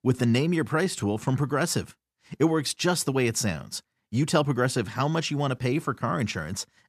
with the name your price tool from Progressive. It works just the way it sounds. You tell Progressive how much you want to pay for car insurance,